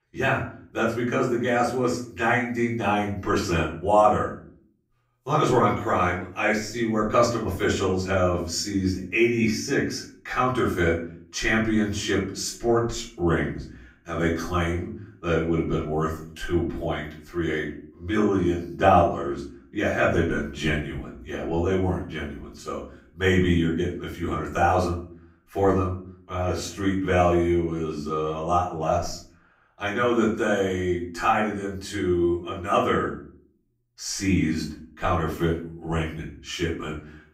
Yeah, that's because the gas was 99% water. As long as we're on crime, I see where custom officials have seized 86 counterfeit. Championship sports rings. Now they claim that it would have been worth $2.38 million. Yeah, had they been genuine. Yeah, well, they weren't genuine. So maybe you're getting a few hundred thousand for them. Uh, street value is uh, a lot less. I know that they tied it into another seized counterfeit ring shipment